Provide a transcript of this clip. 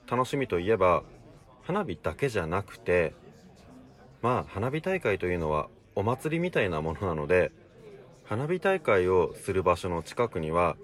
楽しみといえば、花火だけじゃなくて、まあ花火大会というのはお祭りみたいなものなので、花火大会をする場所の近くには